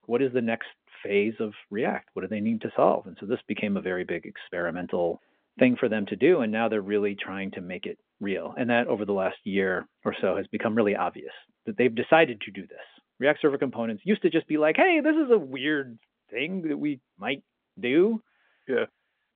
what is the next phase of react what do they need to solve and so this became a very big experimental thing for them to do and now they're really trying to make it real and that over the last year or so has become really obvious that they've decided to do this react server components used to just be like hey this is a weird thing that we might do yeah